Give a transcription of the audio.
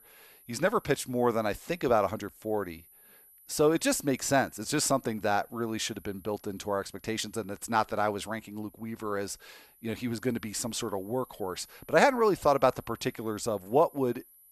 He's never pitched more than I think about one hundred forty. So it just makes sense. It's just something that really should have been built into our expectations. And it's not that I was ranking Luke Weaver as, you know, he was going to be some sort of workhorse, but I hadn't really thought about the particulars of what would